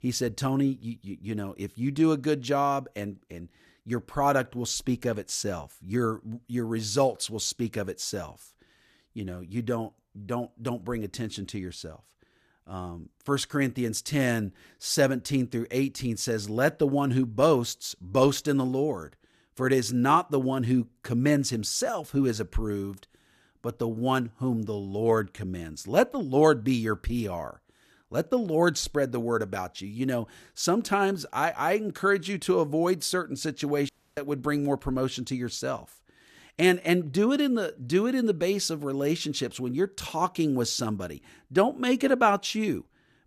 he said tony you, you, you know if you do a good job and and your product will speak of itself your your results will speak of itself you know, you don't, don't, don't bring attention to yourself. First um, Corinthians 10, 17 through 18 says, let the one who boasts, boast in the Lord, for it is not the one who commends himself who is approved, but the one whom the Lord commends. Let the Lord be your PR. Let the Lord spread the word about you. You know, sometimes I, I encourage you to avoid certain situations that would bring more promotion to yourself and and do it in the do it in the base of relationships when you're talking with somebody don't make it about you